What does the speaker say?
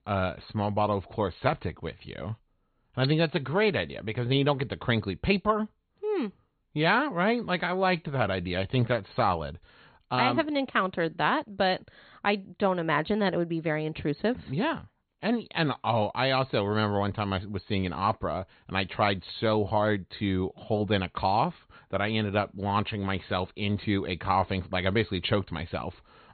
a small bottle of chloroseptic with you and i think that's a great idea because then you don't get the crinkly paper hmm. yeah right like i liked that idea i think that's solid um, i haven't encountered that but i don't imagine that it would be very intrusive yeah and, and oh, I also remember one time I was seeing an opera, and I tried so hard to hold in a cough that I ended up launching myself into a coughing like I basically choked myself